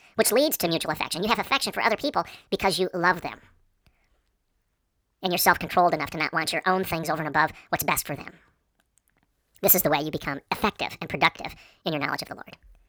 which leads to mutual affection. You have affection for other people because you love them. And you're self controlled enough to not want your own things over and above what's best for them. This is the way you become effective and productive in your knowledge of the Lord.